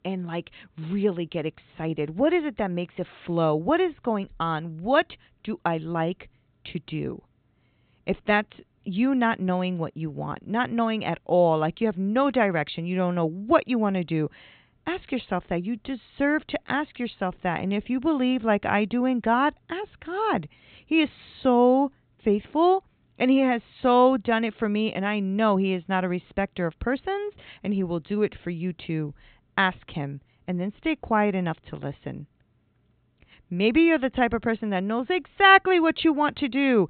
and like really get excited? What is it that makes it flow? What is going on? What do I like to do? If that's you not knowing what you want, not knowing at all, like you have no direction, you don't know what you want to do, ask yourself that. You deserve to ask yourself that. And if you believe like I do in God, ask God. He is so faithful and he has so done it for me and i know he is not a respecter of persons and he will do it for you too ask him and then stay quiet enough to listen maybe you're the type of person that knows exactly what you want to do